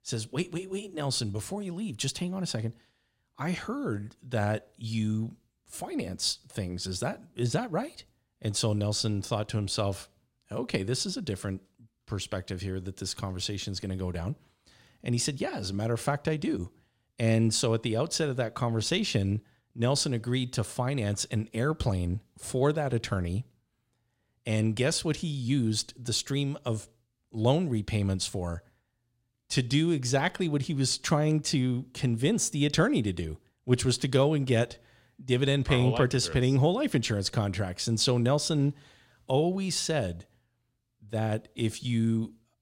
says, Wait, wait, wait, Nelson, before you leave, just hang on a second. I heard that you finance things. Is that, is that right? And so Nelson thought to himself, Okay, this is a different perspective here that this conversation is going to go down. And he said, Yeah, as a matter of fact, I do. And so at the outset of that conversation, Nelson agreed to finance an airplane for that attorney. And guess what? He used the stream of loan repayments for to do exactly what he was trying to convince the attorney to do, which was to go and get dividend paying, participating insurance. whole life insurance contracts. And so Nelson always said that if you.